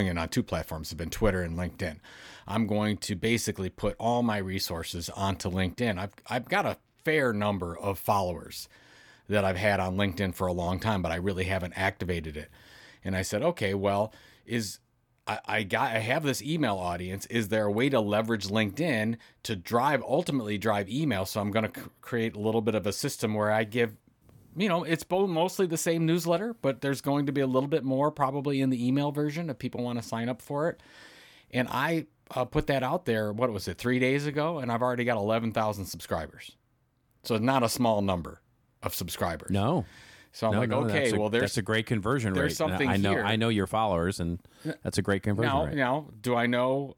it on two platforms have been Twitter and LinkedIn. I'm going to basically put all my resources onto LinkedIn. I've I've got a fair number of followers that I've had on LinkedIn for a long time but I really haven't activated it. And I said, "Okay, well, is I, I got I have this email audience, is there a way to leverage LinkedIn to drive ultimately drive email?" So I'm going to c- create a little bit of a system where I give you know, it's both mostly the same newsletter, but there's going to be a little bit more probably in the email version if people want to sign up for it. And I uh, put that out there. What was it? Three days ago, and I've already got eleven thousand subscribers. So, it's not a small number of subscribers. No. So I'm no, like, no, okay, that's a, well, there's that's a great conversion rate. There's something rate. I, know, here. I know your followers, and that's a great conversion. Now, rate. now, do I know?